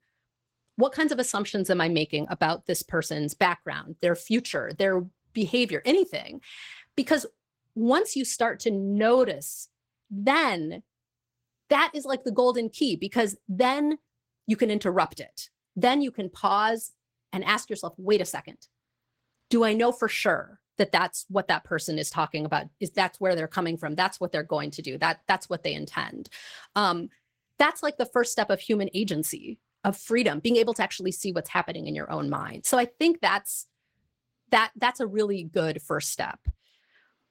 What kinds of assumptions am I making about this person's background, their future, their behavior, anything? Because once you start to notice. Then that is like the golden key, because then you can interrupt it. Then you can pause and ask yourself, "Wait a second, do I know for sure that that's what that person is talking about? Is that's where they're coming from? That's what they're going to do that That's what they intend. Um, that's like the first step of human agency of freedom, being able to actually see what's happening in your own mind. So I think that's that that's a really good first step.